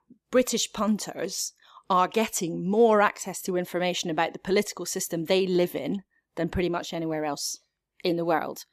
British punters are getting more access to information about the political system they live in than pretty much anywhere else in the world.